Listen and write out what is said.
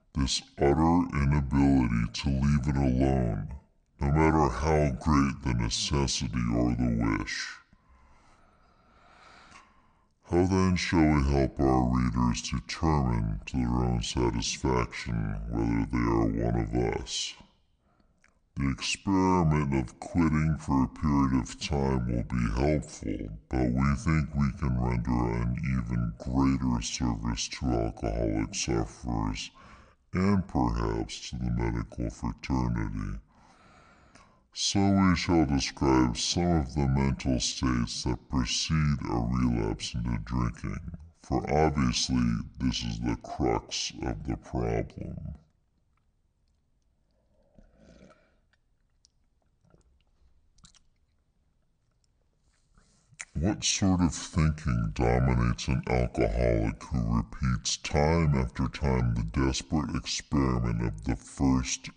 this utter inability to leave it alone, no matter how great the necessity or the wish. How then shall we help our readers determine to their own satisfaction whether they are one of us? The experiment of quitting for a period of time will be helpful, but we think we can render an even greater service to alcoholic sufferers and perhaps to the medical fraternity. So we shall describe some of the mental states that precede a relapse into drinking, for obviously this is the crux of the problem. what sort of thinking dominates an alcoholic who repeats time after time the desperate experiment of the first